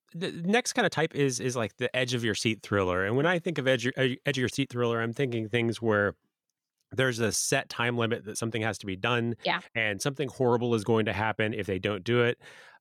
the next kind of type is is like the edge of your seat thriller. And when I think of edge, edge of your seat thriller, I'm thinking things where. There's a set time limit that something has to be done, yeah. and something horrible is going to happen if they don't do it.